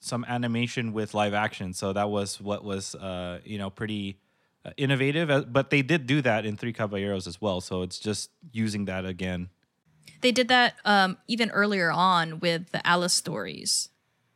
some animation with live action, so that was what was uh, you know pretty innovative. But they did do that in Three Caballeros as well. So it's just using that again. They did that um, even earlier on with the Alice stories.